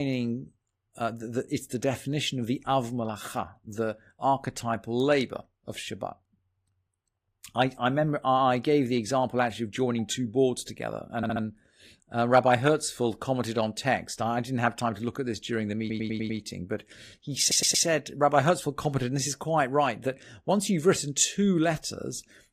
uh, the, the, it's the definition of the avmalacha, the archetypal labor of Shabbat. I, I remember I gave the example actually of joining two boards together, and uh, Rabbi Hertzfeld commented on text. I didn't have time to look at this during the meeting, but he said, Rabbi Hertzfeld commented, and this is quite right, that once you've written two letters,